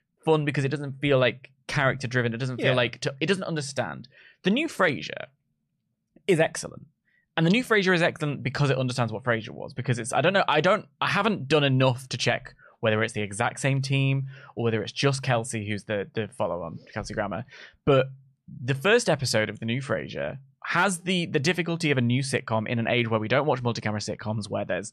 Fun because it doesn't feel like character driven. It doesn't feel yeah. like to, it doesn't understand. The new Fraser is excellent, and the new Fraser is excellent because it understands what Fraser was. Because it's I don't know I don't I haven't done enough to check whether it's the exact same team or whether it's just Kelsey who's the the follow on Kelsey Grammar. But the first episode of the new Fraser has the, the difficulty of a new sitcom in an age where we don't watch multi-camera sitcoms where there's